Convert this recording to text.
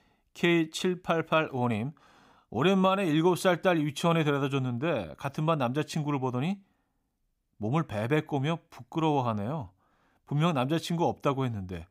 K7885님, 오랜만에 7살 딸 유치원에 데려다 줬는데, 같은 반 남자친구를 보더니, 몸을 베베 꼬며 부끄러워 하네요. 분명 남자친구 없다고 했는데,